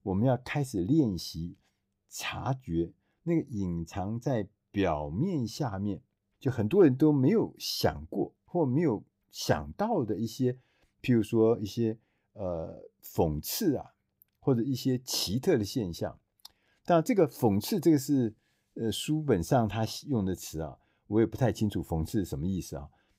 我们要开始练习察觉那个隐藏在表面下面就很多人都没有想过或没有想到的一些。譬如说一些呃讽刺啊，或者一些奇特的现象。但这个讽刺这个是呃书本上他用的词啊，我也不太清楚讽刺是什么意思啊